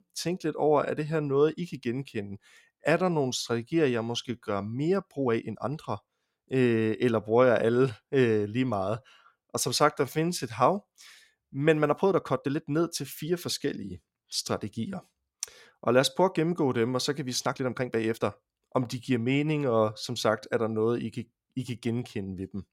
tænke lidt over er det her noget I kan genkende er der nogle strategier jeg måske gør mere brug af end andre øh, eller bruger jeg alle øh, lige meget og som sagt der findes et hav men man har prøvet at korte det lidt ned til fire forskellige strategier. Og lad os prøve at gennemgå dem, og så kan vi snakke lidt omkring bagefter, om de giver mening, og som sagt, er der noget, I kan, I kan genkende ved dem.